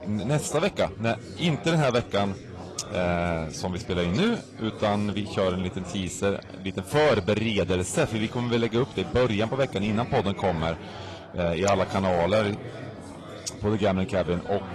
nästa vecka, Nej, inte den här veckan eh, som vi spelar in nu, utan vi kör en liten teaser, en liten förberedelse, för vi kommer väl lägga upp det i början på veckan innan podden kommer eh, i alla kanaler på The gamla Cabin. Och